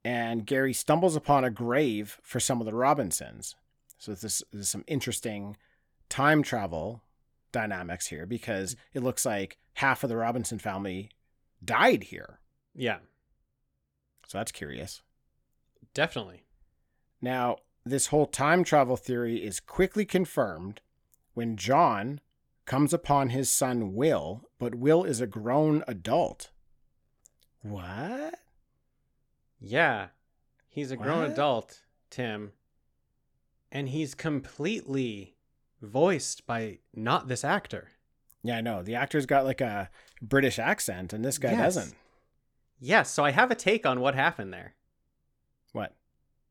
and Gary stumbles upon a grave for some of the Robinsons. So, this is some interesting time travel dynamics here because it looks like Half of the Robinson family died here. Yeah. So that's curious. Definitely. Now, this whole time travel theory is quickly confirmed when John comes upon his son, Will, but Will is a grown adult. What? Yeah. He's a what? grown adult, Tim, and he's completely voiced by not this actor yeah i know the actor's got like a british accent and this guy yes. doesn't yes yeah, so i have a take on what happened there what